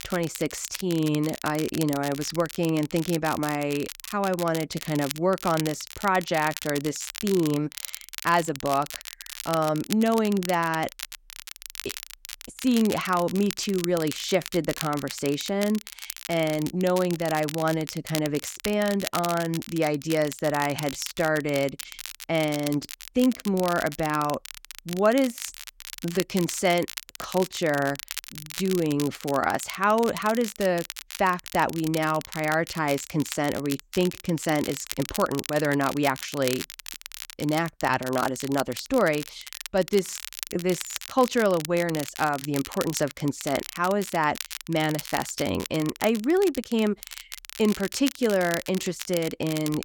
i you know i was working and thinking about my how i wanted to kind of work on this project or this theme as a book um, knowing that seeing how me too really shifted the conversation and knowing that I wanted to kind of expand on the ideas that I had started and think more about what is the consent culture doing for us how how does the fact that we now prioritize consent or we think consent is important whether or not we actually enact that or not is another story but this this cultural awareness of the importance of consent, how is that manifesting? And I really became in particular interested in